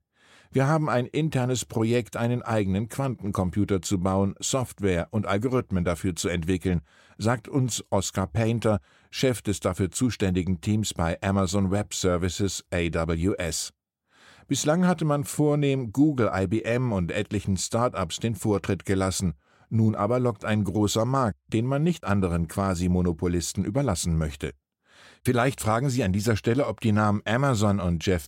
Wir haben ein internes Projekt, einen eigenen Quantencomputer zu bauen, Software und Algorithmen dafür zu entwickeln, sagt uns Oscar Painter, Chef des dafür zuständigen Teams bei Amazon Web Services, AWS. Bislang hatte man vornehm Google, IBM und etlichen Startups den Vortritt gelassen. Nun aber lockt ein großer Markt, den man nicht anderen quasi Monopolisten überlassen möchte. Vielleicht fragen Sie an dieser Stelle, ob die Namen Amazon und Jeff